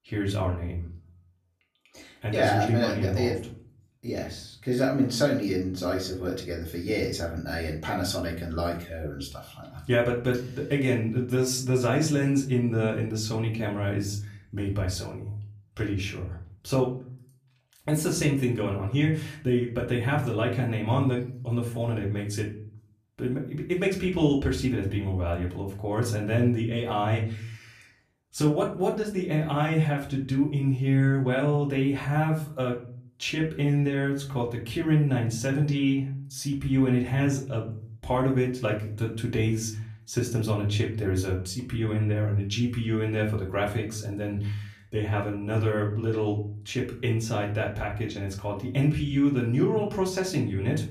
here's our name and yeah, that's usually I mean, money it, involved. It, yes, cuz I mean Sony and Zeiss have worked together for years, haven't they? And Panasonic and Leica and stuff like that. Yeah, but but again, this, the Zeiss lens in the in the Sony camera is made by Sony, pretty sure. So it's the same thing going on here. They but they have the Leica name on the on the phone and it makes it it, it makes people perceive it as being more valuable, of course. And then the AI so what what does the AI have to do in here? Well, they have a chip in there. It's called the Kirin 970 CPU, and it has a part of it like the today's systems on a chip. There is a CPU in there and a GPU in there for the graphics, and then they have another little chip inside that package, and it's called the NPU, the Neural Processing Unit.